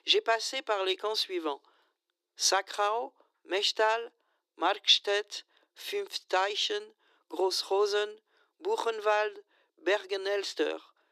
J'ai passé par les camps suivants. Sakrau, Mechtal, Markstedt, Fünfteichen, Grossrosen, Buchenwald, Bergenelster.